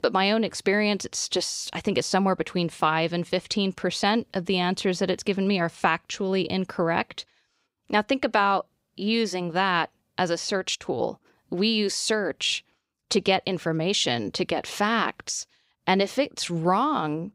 but my own experience, it's just, I think it's somewhere between 5 and 15 percent of the answers that it's given me are factually incorrect. Now, think about using that as a search tool. We use search. To get information, to get facts. And if it's wrong